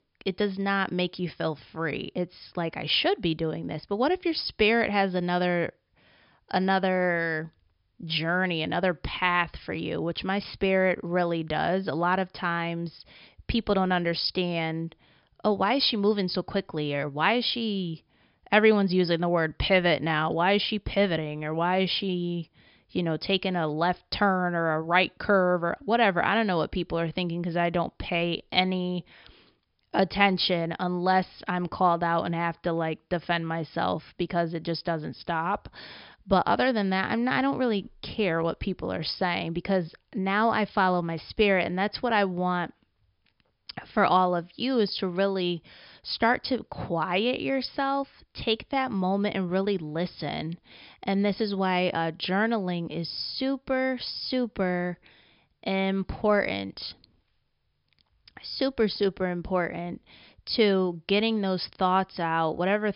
it does not make you feel free. It's like I should be doing this. But what if your spirit has another, another, Journey, another path for you, which my spirit really does. A lot of times people don't understand oh, why is she moving so quickly? Or why is she, everyone's using the word pivot now. Why is she pivoting? Or why is she, you know, taking a left turn or a right curve or whatever? I don't know what people are thinking because I don't pay any attention unless I'm called out and have to like defend myself because it just doesn't stop but other than that I'm not, i don't really care what people are saying because now i follow my spirit and that's what i want for all of you is to really start to quiet yourself take that moment and really listen and this is why uh, journaling is super super important super super important to getting those thoughts out, whatever